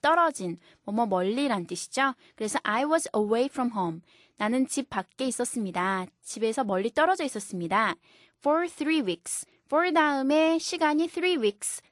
뭐뭐 멀리란 뜻이죠. 그래서 I was away from home. 나는 집 밖에 있었습니다. 집에서 멀리 떨어져 있었습니다. for three weeks. for 다음에 시간이 three weeks.